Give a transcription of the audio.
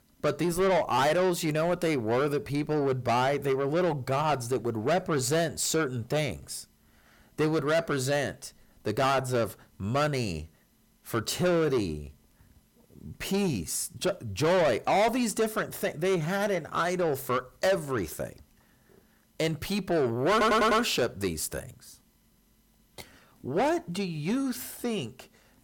but these little idols you know what they were that people would buy they were little gods that would represent certain things they would represent the gods of money fertility peace joy all these different things they had an idol for everything and people worship these things what do you think